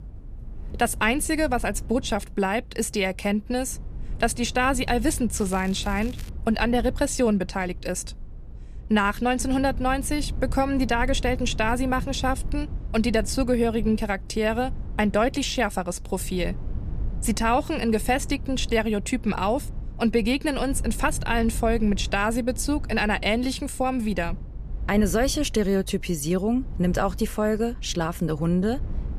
Das einzige, was als Botschaft bleibt, ist die Erkenntnis, dass die Stasi allwissend zu sein scheint und an der Repression beteiligt ist. Nach 1990 bekommen die dargestellten Stasi-Machenschaften und die dazugehörigen Charaktere ein deutlich schärferes Profil. Sie tauchen in gefestigten Stereotypen auf und begegnen uns in fast allen Folgen mit Stasi-Bezug in einer ähnlichen Form wieder. Eine solche Stereotypisierung nimmt auch die Folge Schlafende Hunde